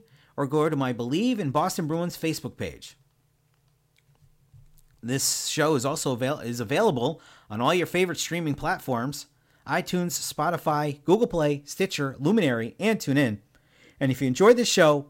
or go to my Believe in Boston Bruins Facebook page. This show is also avail- is available on all your favorite streaming platforms iTunes, Spotify, Google Play, Stitcher, Luminary, and TuneIn. And if you enjoyed this show,